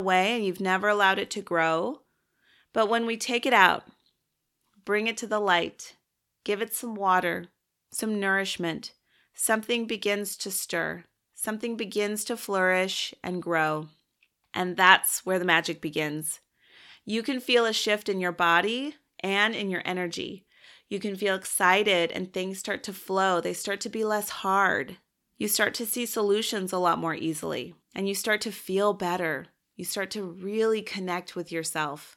and you've never allowed it to grow. But when we take it out, bring it to the light, give it some water, some nourishment, something begins to stir, something begins to flourish and grow. And that's where the magic begins. You can feel a shift in your body and in your energy. You can feel excited, and things start to flow. They start to be less hard. You start to see solutions a lot more easily and you start to feel better you start to really connect with yourself